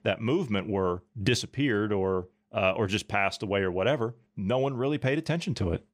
that movement were disappeared or uh, or just passed away, or whatever. No one really paid attention to it.